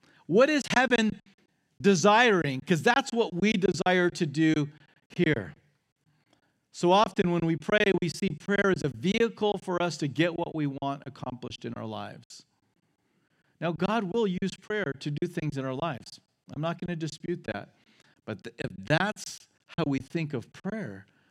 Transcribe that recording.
What is heaven desiring? Cuz that's what we desire to do here. So often when we pray, we see prayer as a vehicle for us to get what we want accomplished in our lives. Now God will use prayer to do things in our lives. I'm not going to dispute that. But if that's how we think of prayer,